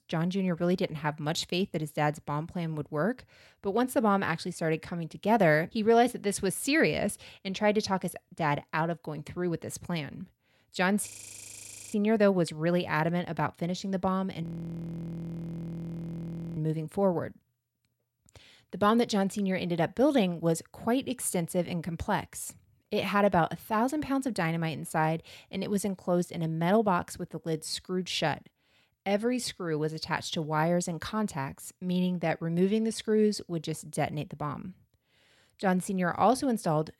John Junior really didn't have much faith that his dad's bomb plan would work, but once the bomb actually started coming together, he realized that this was serious and tried to talk his dad out of going through with this plan. John Senior, though, was really adamant about finishing the bomb and moving forward. The bomb that John Senior ended up building was quite extensive and complex. It had about a thousand pounds of dynamite inside, and it was enclosed in a metal box with the lid screwed shut. Every screw was attached to wires and contacts, meaning that removing the screws would just detonate the bomb. John Sr. also installed